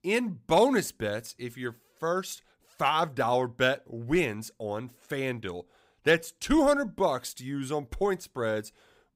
in bonus bets if your first $5 bet wins on FanDuel. That's $200 to use on point spreads,